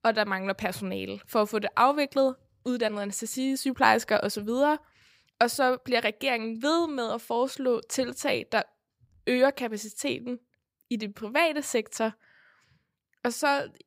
og der mangler personale for at få det afviklet, uddannet anestesi, sygeplejersker osv. Og, og så bliver regeringen ved med at foreslå tiltag, der øger kapaciteten i det private sektor, og så,